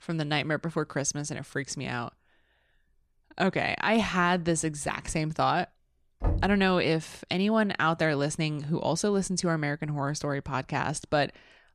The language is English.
from The Nightmare Before Christmas, and it freaks me out. Okay, I had this exact same thought. I don't know if anyone out there listening who also listens to our American Horror Story podcast, but